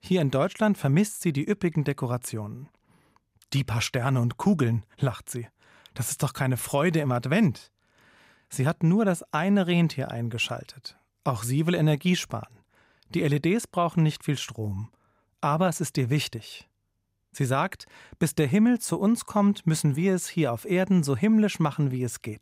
Hier in Deutschland vermisst sie die üppigen Dekorationen. Die paar Sterne und Kugeln, lacht sie. Das ist doch keine Freude im Advent. Sie hat nur das eine Rentier eingeschaltet. Auch sie will Energie sparen. Die LEDs brauchen nicht viel Strom. Aber es ist ihr wichtig. Sie sagt, bis der Himmel zu uns kommt, müssen wir es hier auf Erden so himmlisch machen, wie es